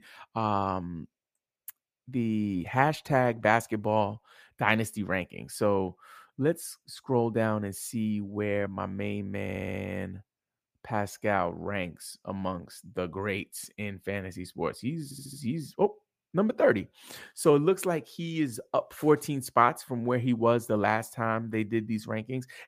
the hashtag basketball dynasty ranking so let's scroll down and see where my main man pascal ranks amongst the greats in fantasy sports he's he's oh number 30 so it looks like he is up 14 spots from where he was the last time they did these rankings